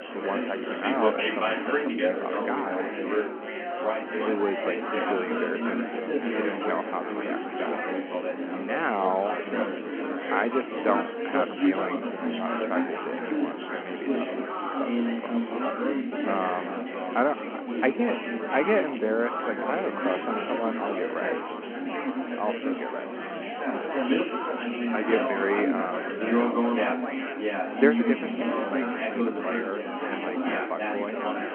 once i came out if someone said something about a guy it was like equally embarrassing because i didn't know how to react to that now I just don't have feelings, and I'm not attracted to anyone. So maybe that's that's the problem. Um, I don't. I, I get I get embarrassed. Like if I have a crush on someone, I'll get red. I'll still get red. I get very. Um, there's a difference between like being a player and like being a fuck boy,